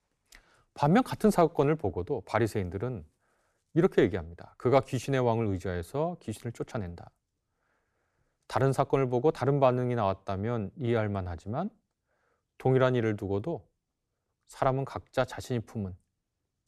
반면 같은 사건을 보고도 바리새인들은 이렇게 얘기합니다. 그가 귀신의 왕을 의지하여서 귀신을 쫓아낸다. 다른 사건을 보고 다른 반응이 나왔다면 이해할만 하지만 동일한 일을 두고도 사람은 각자 자신이 품은